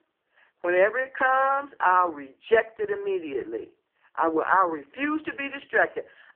whenever it comes, I'll reject it immediately. I will I'll refuse to be distracted.